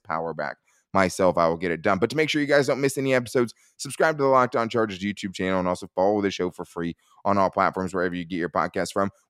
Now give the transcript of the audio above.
power back. Myself, I will get it done. But to make sure you guys don't miss any episodes, subscribe to the Lockdown Chargers YouTube channel and also follow the show for free on all platforms, wherever you get your podcasts from.